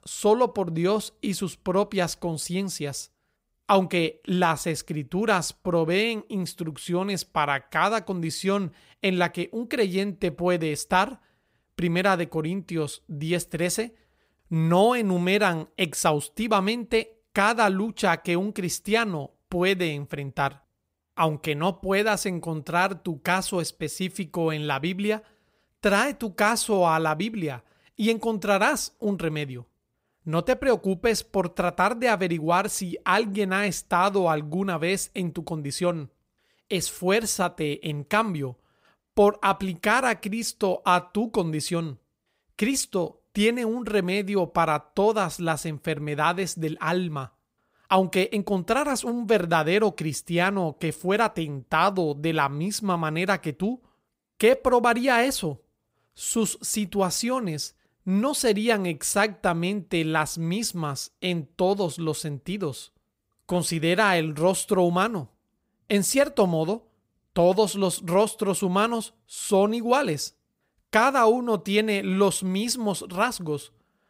solo por Dios y sus propias conciencias. Aunque las Escrituras proveen instrucciones para cada condición en la que un creyente puede estar, 1 Corintios 10:13, no enumeran exhaustivamente cada lucha que un cristiano puede enfrentar. Aunque no puedas encontrar tu caso específico en la Biblia, trae tu caso a la Biblia y encontrarás un remedio. No te preocupes por tratar de averiguar si alguien ha estado alguna vez en tu condición. Esfuérzate, en cambio, por aplicar a Cristo a tu condición. Cristo tiene un remedio para todas las enfermedades del alma. Aunque encontraras un verdadero cristiano que fuera tentado de la misma manera que tú, ¿qué probaría eso? Sus situaciones no serían exactamente las mismas en todos los sentidos. Considera el rostro humano. En cierto modo, todos los rostros humanos son iguales. Cada uno tiene los mismos rasgos.